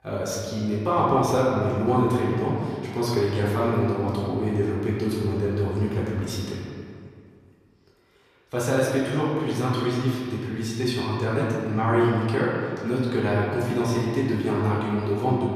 euh, ce qui n'est pas impensable mais loin d'être évident, je pense que les GAFAM vont devoir trouver et développer d'autres modèles de revenus que la publicité. Face à l'aspect toujours plus intrusif des publicités sur Internet, Mary Meeker note que la confidentialité devient un argument de vente de